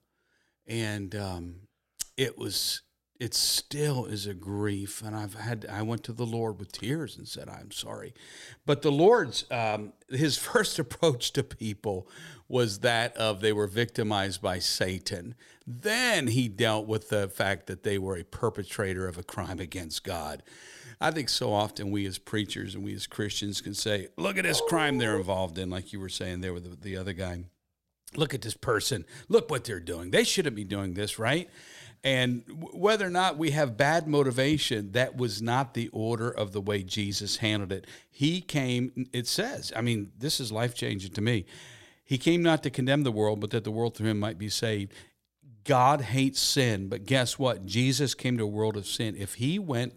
And um, it was. It still is a grief. And I've had, I went to the Lord with tears and said, I'm sorry. But the Lord's, um, his first approach to people was that of they were victimized by Satan. Then he dealt with the fact that they were a perpetrator of a crime against God. I think so often we as preachers and we as Christians can say, look at this crime they're involved in, like you were saying there with the other guy. Look at this person. Look what they're doing. They shouldn't be doing this, right? And whether or not we have bad motivation, that was not the order of the way Jesus handled it. He came, it says, I mean, this is life changing to me. He came not to condemn the world, but that the world through him might be saved. God hates sin, but guess what? Jesus came to a world of sin. If he went